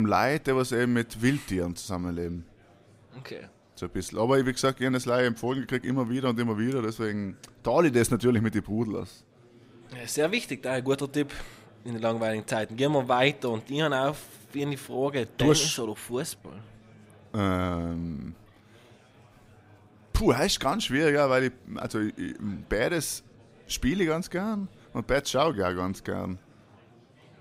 Leute, die was eben mit Wildtieren zusammenleben. Okay. So ein bisschen. Aber ich, wie gesagt, ich habe das im Folge gekriegt, immer wieder und immer wieder. Deswegen da ich das natürlich mit den Pudlers. Ja, sehr wichtig, da ein guter Tipp in den langweiligen Zeiten. Gehen wir weiter. Und die habe auch für eine Frage: Tisch oder Fußball? Ähm. Puh, heißt ganz schwierig, ja, weil ich also ich, ich, beides spiele ich ganz gern und beides schaue ich ja ganz gern.